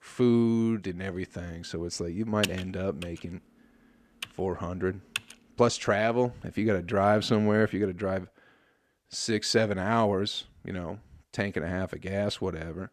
food and everything. So it's like you might end up making. 400 plus travel if you got to drive somewhere if you got to drive 6 7 hours you know tank and a half of gas whatever